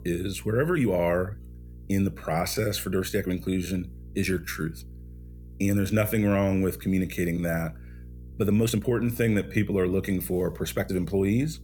is wherever you are in the process for diversity and inclusion is your truth and there's nothing wrong with communicating that but the most important thing that people are looking for prospective employees